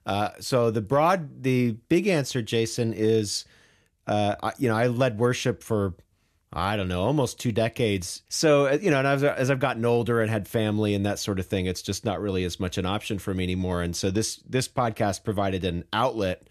so the broad, the big answer, jason, is, uh, you know, I led worship for I don't know almost two decades. So you know, and as I've gotten older and had family and that sort of thing, it's just not really as much an option for me anymore. And so this this podcast provided an outlet.